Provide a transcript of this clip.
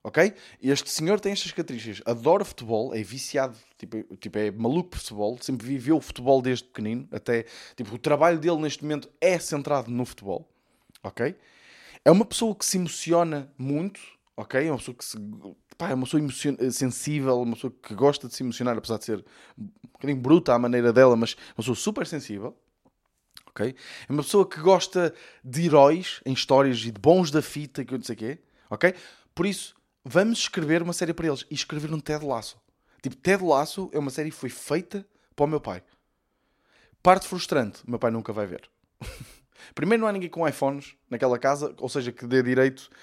Okay? este senhor tem estas características. Adora futebol, é viciado, tipo, tipo é maluco por futebol. Sempre viveu o futebol desde pequenino, até tipo o trabalho dele neste momento é centrado no futebol. Ok, é uma pessoa que se emociona muito. Ok, é uma pessoa que se, pá, é uma pessoa emocion- sensível, uma pessoa que gosta de se emocionar apesar de ser um bocadinho bruta à maneira dela, mas é uma pessoa super sensível. Ok, é uma pessoa que gosta de heróis, em histórias e de bons da fita que não sei quê, Ok, por isso Vamos escrever uma série para eles e escrever um Ted de laço. Tipo, Ted de laço é uma série que foi feita para o meu pai. Parte frustrante, meu pai nunca vai ver. Primeiro, não há ninguém com iPhones naquela casa, ou seja, que dê direito